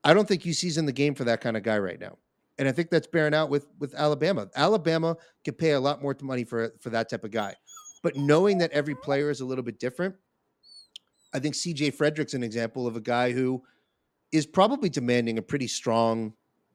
I don't think UC's in the game for that kind of guy right now. And I think that's bearing out with, with Alabama. Alabama could pay a lot more money for, for that type of guy. But knowing that every player is a little bit different, I think CJ Frederick's an example of a guy who is probably demanding a pretty strong